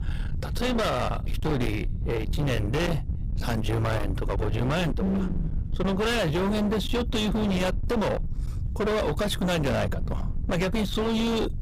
例えば1人1年でえ30万円とか50万円とか、うん、そのぐらいは上限ですよというふうにやってもこれはおかしくないんじゃないかと、まあ、逆にそういう